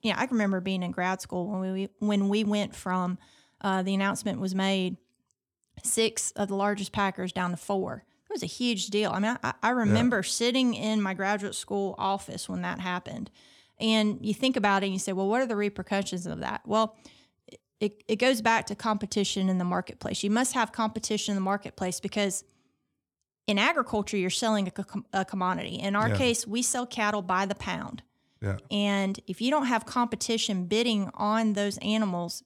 you know, i can remember being in grad school when we when we went from uh the announcement was made six of the largest packers down to four it was a huge deal. I mean, I, I remember yeah. sitting in my graduate school office when that happened. And you think about it, and you say, "Well, what are the repercussions of that?" Well, it, it goes back to competition in the marketplace. You must have competition in the marketplace because in agriculture, you're selling a, a commodity. In our yeah. case, we sell cattle by the pound. Yeah. And if you don't have competition bidding on those animals